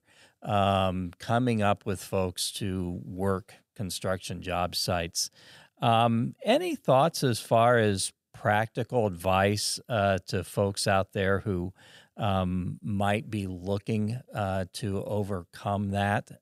um, coming up with folks to work construction job sites. Um, any thoughts as far as Practical advice uh, to folks out there who um, might be looking uh, to overcome that